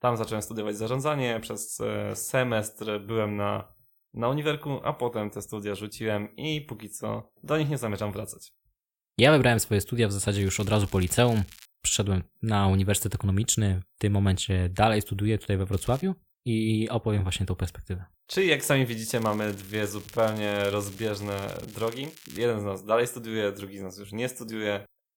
Tam zacząłem studiować zarządzanie. Przez semestr byłem na. Na uniwerku, a potem te studia rzuciłem, i póki co do nich nie zamierzam wracać. Ja wybrałem swoje studia w zasadzie już od razu po liceum. Przyszedłem na uniwersytet ekonomiczny. W tym momencie dalej studiuję tutaj we Wrocławiu i opowiem właśnie tą perspektywę. Czyli jak sami widzicie, mamy dwie zupełnie rozbieżne drogi. Jeden z nas dalej studiuje, drugi z nas już nie studiuje